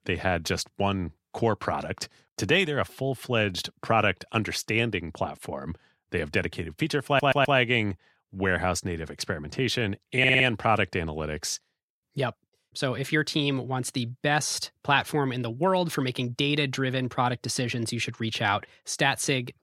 they had just one core product. Today, they're a full fledged product understanding platform. They have dedicated feature flagging warehouse native experimentation and product analytics yep so if your team wants the best platform in the world for making data driven product decisions you should reach out